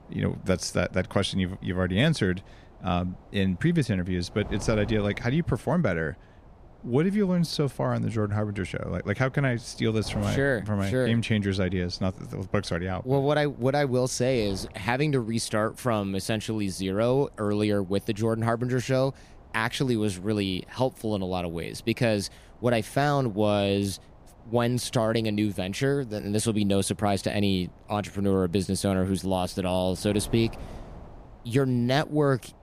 you know that's that that question you've you've already answered um, in previous interviews. But it's that idea: like, how do you perform better? What have you learned so far on the Jordan Harbinger show? Like, like how can I steal this from my game sure, sure. changers' ideas? Not that the book's already out. But. Well, what I what I will say is having to restart from essentially zero earlier with the Jordan Harbinger show actually was really helpful in a lot of ways because what I found was when starting a new venture, then this will be no surprise to any entrepreneur or business owner who's lost it all, so to speak. Your network